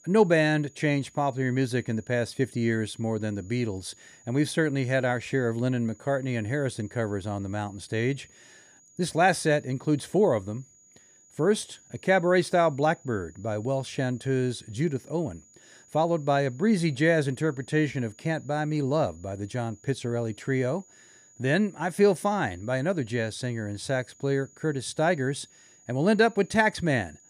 No band changed popular music in the past 50 years more than the Beatles, and we've certainly had our share of Lennon, McCartney, and Harrison covers on the mountain stage. This last set includes four of them. First, a cabaret style Blackbird by Welsh chanteuse Judith Owen, followed by a breezy jazz interpretation of Can't Buy Me Love by the John Pizzarelli Trio. Then, I Feel Fine by another jazz singer and sax player, Curtis Steigers. And we'll end up with Taxman